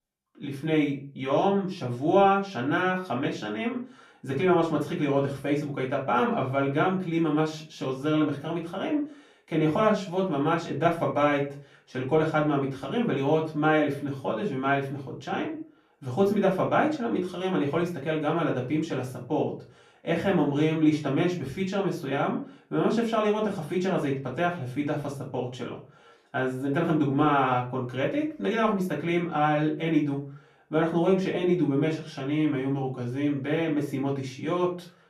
לפני יום, שבוע, שנה, חמש שנים, זה כלי ממש מצחיק לראות איך פייסבוק הייתה פעם, אבל גם כלי ממש שעוזר למחקר מתחרים, כי אני יכול להשוות ממש את דף הבית של כל אחד מהמתחרים ולראות מה היה לפני חודש ומה היה לפני חודשיים, וחוץ מדף הבית של המתחרים אני יכול להסתכל גם על הדפים של הספורט, איך הם אומרים להשתמש בפיצ'ר מסוים, וממש אפשר לראות איך הפיצ'ר הזה התפתח לפי דף הספורט שלו. אז אני אתן לכם דוגמה קונקרטית, נגיד אנחנו מסתכלים על Any do, ואנחנו רואים ש- Any במשך שנים היו מרוכזים במשימות אישיות,